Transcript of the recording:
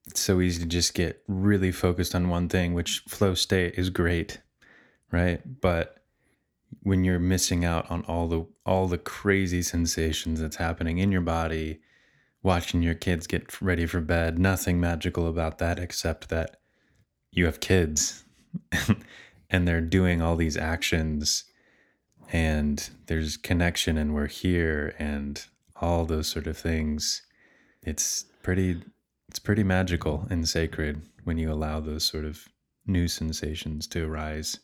it's so easy to just get really focused on one thing, which flow state is great, right? But when you're missing out on all the all the crazy sensations that's happening in your body, watching your kids get ready for bed nothing magical about that except that you have kids and they're doing all these actions and there's connection and we're here and all those sort of things it's pretty it's pretty magical and sacred when you allow those sort of new sensations to arise